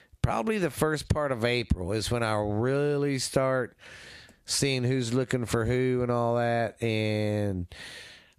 probably the first part of April is when I really start seeing who's looking for who and all that and